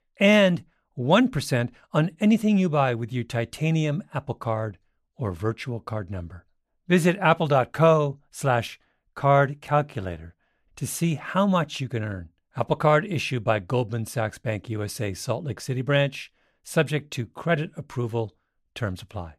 and 1% on anything you buy with your titanium Apple Card. Or virtual card number. Visit apple.co slash card calculator to see how much you can earn. Apple Card issued by Goldman Sachs Bank USA, Salt Lake City branch, subject to credit approval, terms apply.